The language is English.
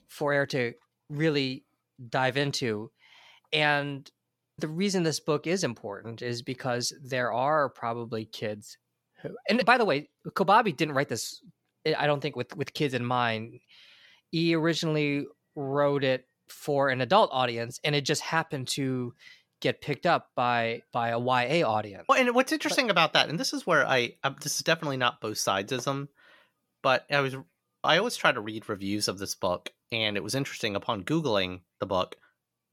for air to really dive into. And the reason this book is important is because there are probably kids who, and by the way, Kobabi didn't write this, I don't think, with, with kids in mind. He originally wrote it for an adult audience, and it just happened to. Get picked up by by a YA audience. Well, and what's interesting but, about that, and this is where I I'm, this is definitely not both sidesism, but I was I always try to read reviews of this book, and it was interesting upon Googling the book